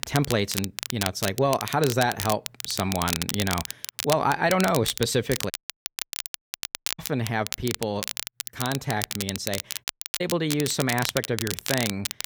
templates, and, you know, it's like, well, how does that help someone? You know, well, I, I don't know specifically, often have people contact me and say, able to use some aspect of your thing